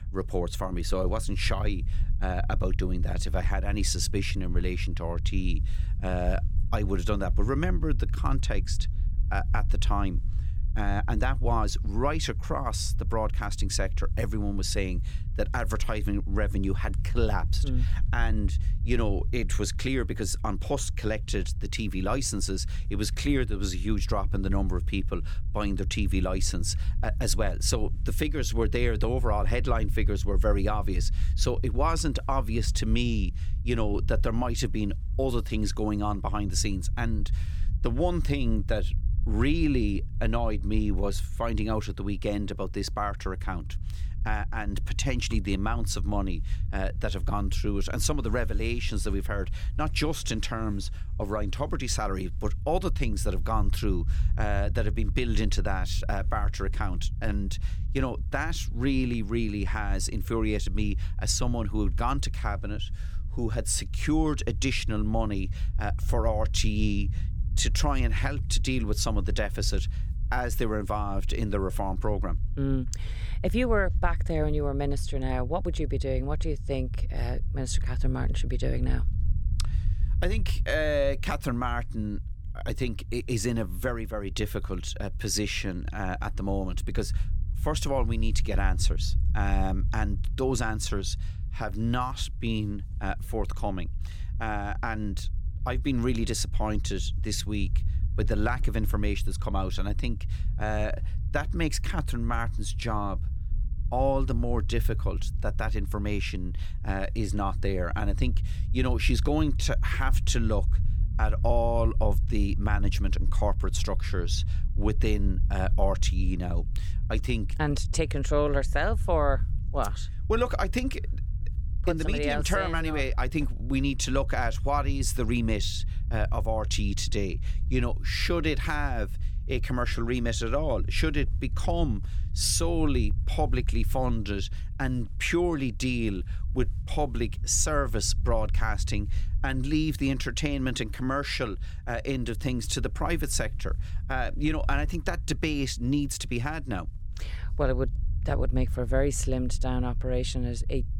reports for me. So I wasn't shy uh, about doing that. If I had any suspicion in relation to RT, uh, I would have done that. But remember the context uh, at the time. Uh, and that was right across the broadcasting sector everyone was saying that advertising revenue had collapsed mm. and you know it was clear because on post collected the tv licenses it was clear there was a huge drop in the number of people buying their tv license uh, as well so the figures were there the overall headline figures were very obvious so it wasn't obvious to me you know that there might have been other things going on behind the scenes and the one thing that Really annoyed me was finding out at the weekend about this barter account uh, and potentially the amounts of money uh, that have gone through it and some of the revelations that we've heard, not just in terms of Ryan Tuberty's salary, but other things that have gone through uh, that have been built into that uh, barter account. And, you know, that really, really has infuriated me as someone who had gone to cabinet, who had secured additional money uh, for RTE. To try and help to deal with some of the deficit, as they were involved in the reform program. Mm. If you were back there and you were minister now, what would you be doing? What do you think uh, Minister Catherine Martin should be doing now? I think uh, Catherine Martin, I think, is in a very very difficult uh, position uh, at the moment because, first of all, we need to get answers, um, and those answers have not been uh, forthcoming, uh, and. I've been really disappointed this week with the lack of information that's come out. And I think uh, that makes Catherine Martin's job all the more difficult that that information uh, is not there. And I think, you know, she's going to have to look at all of the management and corporate structures within uh, RTE now. I think. And take control herself or what? Well, look, I think. Put in the medium term, in, anyway, no. I think we need to look at what is the remit uh, of RT today. You know, should it have a commercial remit at all? Should it become solely publicly funded and purely deal with public service broadcasting and leave the entertainment and commercial uh, end of things to the private sector? Uh, you know, and I think that debate needs to be had now. Well, it would that would make for a very slimmed down operation as a.